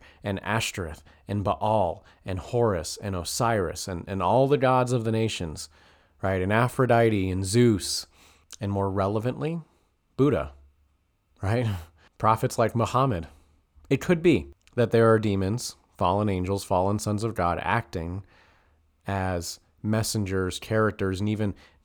and Ashtoreth and Baal and Horus and Osiris and, and all the gods of the nations, right? And Aphrodite and Zeus, and more relevantly, Buddha, right? Prophets like Muhammad. It could be that there are demons, fallen angels, fallen sons of God acting as messengers, characters, and even